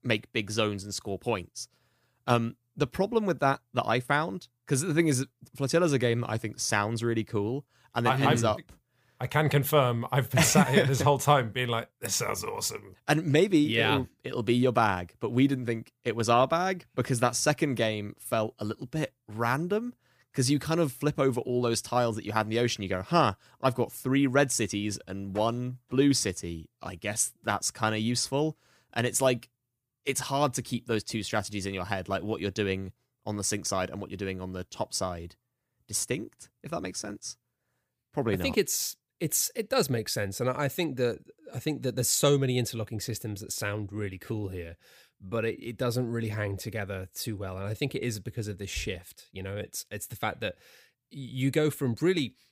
make big zones and score points. Um The problem with that, that I found, because the thing is is a game that I think sounds really cool, and it I, ends I'm- up... I can confirm I've been sat here this whole time being like, this sounds awesome. And maybe yeah. it'll, it'll be your bag, but we didn't think it was our bag because that second game felt a little bit random. Because you kind of flip over all those tiles that you had in the ocean, you go, huh, I've got three red cities and one blue city. I guess that's kind of useful. And it's like, it's hard to keep those two strategies in your head, like what you're doing on the sink side and what you're doing on the top side distinct, if that makes sense. Probably I not. I think it's. It's, it does make sense. And I think that I think that there's so many interlocking systems that sound really cool here, but it, it doesn't really hang together too well. And I think it is because of this shift. You know, it's it's the fact that you go from really